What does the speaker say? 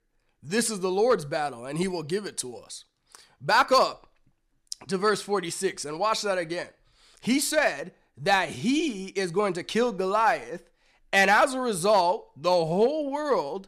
This is the Lord's battle and he will give it to us. Back up to verse 46 and watch that again. He said that he is going to kill Goliath and as a result, the whole world